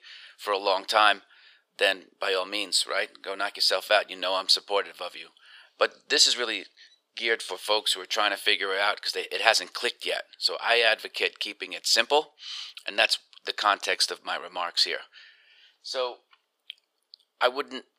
for a long time, then by all means, right? Go knock yourself out. You know, I'm supportive of you. But this is really geared for folks who are trying to figure it out because it hasn't clicked yet. So I advocate keeping it simple. And that's the context of my remarks here so i wouldn't